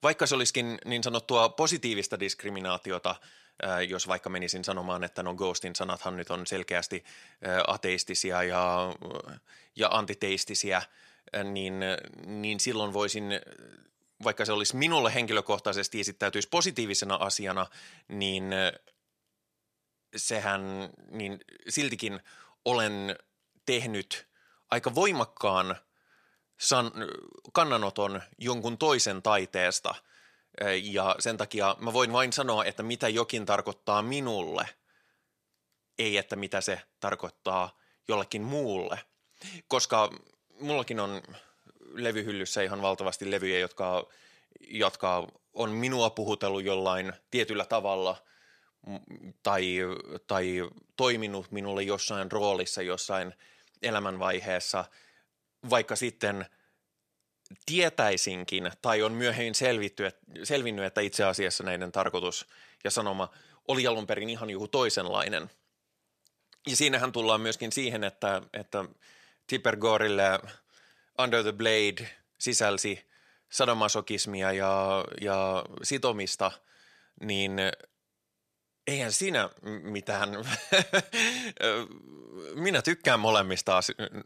vaikka se olisikin niin sanottua positiivista diskriminaatiota, jos vaikka menisin sanomaan, että no ghostin sanathan nyt on selkeästi ateistisia ja, ja antiteistisiä, niin, niin silloin voisin vaikka se olisi minulle henkilökohtaisesti esittäytyisi positiivisena asiana, niin sehän niin siltikin olen tehnyt aika voimakkaan kannanoton jonkun toisen taiteesta. Ja sen takia mä voin vain sanoa, että mitä jokin tarkoittaa minulle. Ei että mitä se tarkoittaa jollekin muulle. Koska mullakin on levyhyllyssä ihan valtavasti levyjä, jotka, jotka, on minua puhutellut jollain tietyllä tavalla tai, tai, toiminut minulle jossain roolissa, jossain elämänvaiheessa, vaikka sitten tietäisinkin tai on myöhemmin selvitty, selvinnyt, että itse asiassa näiden tarkoitus ja sanoma oli alun perin ihan joku toisenlainen. Ja siinähän tullaan myöskin siihen, että, että Tipper Gorille Under the Blade sisälsi sadomasokismia ja, ja, sitomista, niin eihän siinä mitään. Minä tykkään molemmista